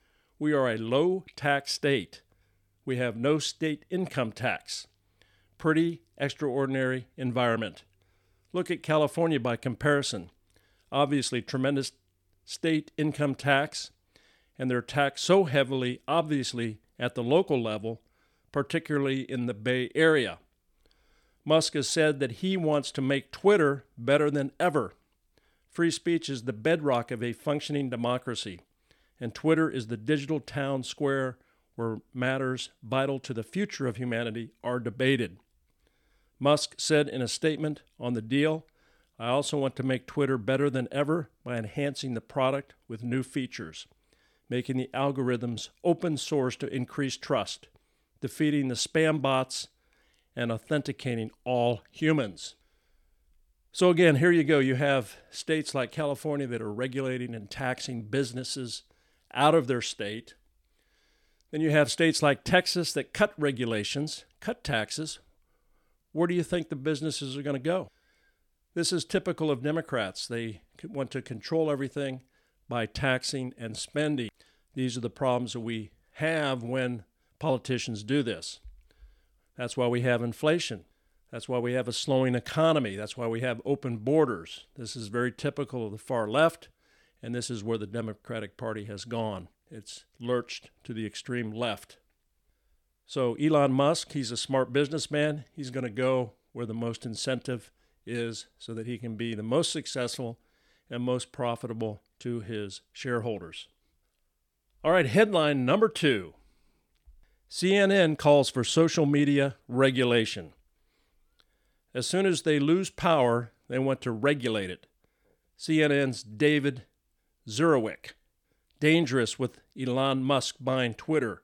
We are a low tax state. We have no state income tax. Pretty extraordinary environment. Look at California by comparison. Obviously, tremendous state income tax, and they're taxed so heavily, obviously, at the local level, particularly in the Bay Area. Musk has said that he wants to make Twitter better than ever. Free speech is the bedrock of a functioning democracy, and Twitter is the digital town square where matters vital to the future of humanity are debated. Musk said in a statement on the deal, I also want to make Twitter better than ever by enhancing the product with new features, making the algorithms open source to increase trust, defeating the spam bots, and authenticating all humans. So, again, here you go. You have states like California that are regulating and taxing businesses out of their state. Then you have states like Texas that cut regulations, cut taxes. Where do you think the businesses are going to go? This is typical of Democrats. They want to control everything by taxing and spending. These are the problems that we have when politicians do this. That's why we have inflation. That's why we have a slowing economy. That's why we have open borders. This is very typical of the far left, and this is where the Democratic Party has gone. It's lurched to the extreme left. So, Elon Musk, he's a smart businessman. He's going to go where the most incentive is so that he can be the most successful and most profitable to his shareholders. All right, headline number two CNN calls for social media regulation. As soon as they lose power, they want to regulate it. CNN's David Zerowick, dangerous with Elon Musk buying Twitter.